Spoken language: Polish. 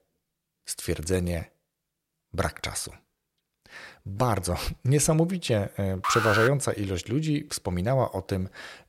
stwierdzenie brak czasu. Bardzo, niesamowicie przeważająca ilość ludzi wspominała o tym,